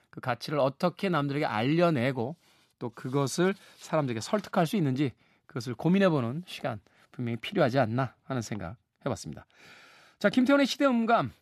그 가치를 어떻게 남들에게 알려내고 또 그것을 사람들에게 설득할 수 있는지, 그것을 고민해보는 시간, 분명히 필요하지 않나 하는 생각 해봤습니다. 자, 김태원의 시대 음감,